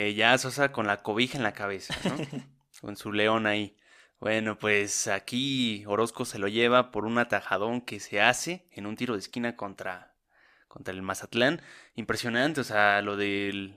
ya Sosa con la cobija en la cabeza, ¿no? con su león ahí. Bueno, pues aquí Orozco se lo lleva por un atajadón que se hace en un tiro de esquina contra, contra el Mazatlán. Impresionante, o sea, lo, del,